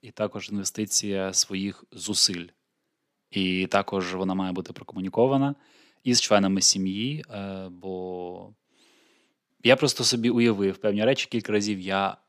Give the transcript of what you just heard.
і також інвестиція своїх зусиль, і також вона має бути прокомунікована із членами сім'ї. Бо я просто собі уявив певні речі кілька разів: я